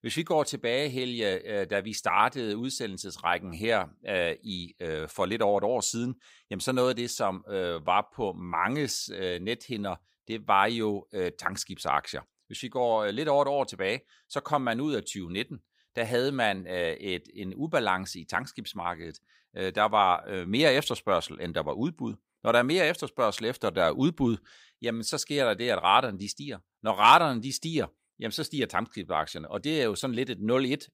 hvis vi går tilbage, Helge, øh, da vi startede udsendelsesrækken her øh, i øh, for lidt over et år siden, jamen så noget af det, som øh, var på mange øh, nethinder, det var jo øh, tankskibsaktier. Hvis vi går øh, lidt over et år tilbage, så kom man ud af 2019. Der havde man øh, et en ubalance i tankskibsmarkedet. Øh, der var mere efterspørgsel end der var udbud. Når der er mere efterspørgsel efter der er udbud, jamen så sker der det, at raterne de stiger når raterne de stiger, jamen så stiger tankskibsaktierne, og det er jo sådan lidt et